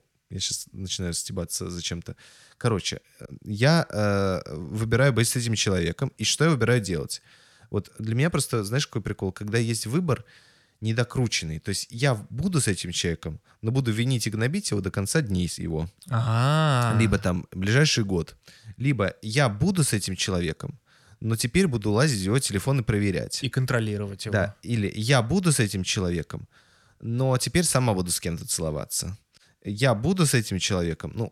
Я сейчас начинаю стебаться зачем-то. Короче, я э, выбираю быть с этим человеком, и что я выбираю делать? Вот для меня просто знаешь какой прикол? Когда есть выбор недокрученный, то есть я буду с этим человеком, но буду винить и гнобить его до конца дней его, А-а-а. либо там ближайший год, либо я буду с этим человеком, но теперь буду лазить его телефон и проверять. И контролировать его. Да. Или я буду с этим человеком, но теперь сама буду с кем-то целоваться. Я буду с этим человеком. Ну